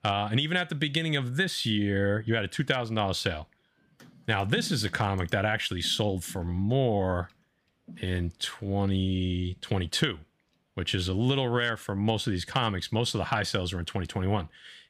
Uh, and even at the beginning of this year, you had a two thousand dollar sale. Now this is a comic that actually sold for more in twenty twenty two. Which is a little rare for most of these comics. Most of the high sales were in 2021.